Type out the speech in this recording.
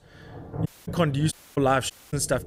you conducive for live shows and stuff.